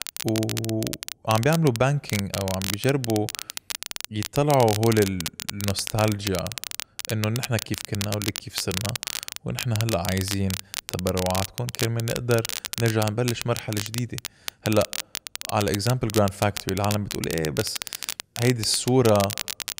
وعم بيعملوا بانكينج او عم بيجربوا يطلعوا هول النوستالجيا انه نحن إن كيف كنا ولك كيف صرنا ونحن هلا عايزين تبرعاتكم كرمال نقدر نرجع نبلش مرحله جديده هلا على اكزامبل جراند فاكتوري العالم بتقول ايه بس هيدي الصوره